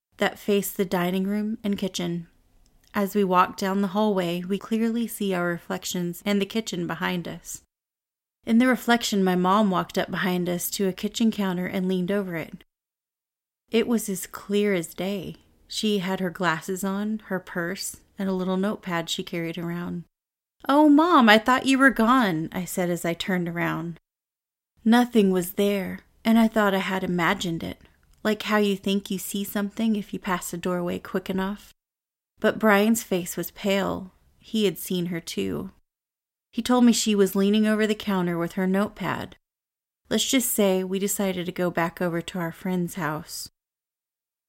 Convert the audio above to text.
that faced the dining room and kitchen. As we walked down the hallway, we clearly see our reflections and the kitchen behind us. In the reflection, my mom walked up behind us to a kitchen counter and leaned over it. It was as clear as day. She had her glasses on, her purse, and a little notepad she carried around. Oh, Mom, I thought you were gone, I said as I turned around. Nothing was there, and I thought I had imagined it like how you think you see something if you pass a doorway quick enough. But Brian's face was pale. He had seen her too. He told me she was leaning over the counter with her notepad. Let's just say we decided to go back over to our friend's house.